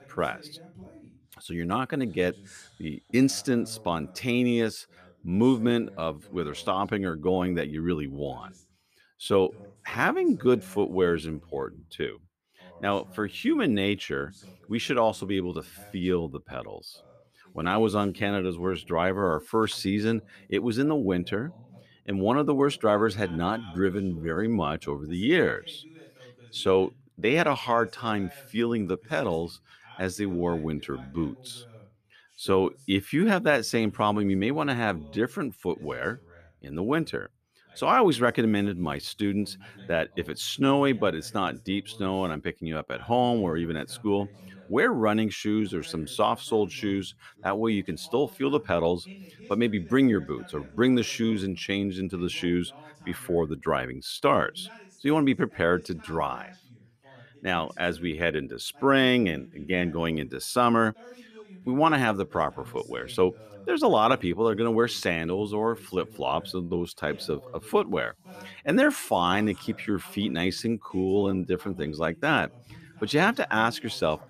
pressed. So you're not going to get the instant, spontaneous movement of whether stopping or going that you really want. So having good footwear is important too. Now, for human nature, we should also be able to feel the pedals. When I was on Canada's Worst Driver, our first season, it was in the winter. And one of the worst drivers had not driven very much over the years. So they had a hard time feeling the pedals as they wore winter boots. So if you have that same problem, you may want to have different footwear in the winter so i always recommended my students that if it's snowy but it's not deep snow and i'm picking you up at home or even at school wear running shoes or some soft soled shoes that way you can still feel the pedals but maybe bring your boots or bring the shoes and change into the shoes before the driving starts so you want to be prepared to drive now as we head into spring and again going into summer we want to have the proper footwear so there's a lot of people that are going to wear sandals or flip flops and those types of, of footwear. And they're fine. They keep your feet nice and cool and different things like that. But you have to ask yourself,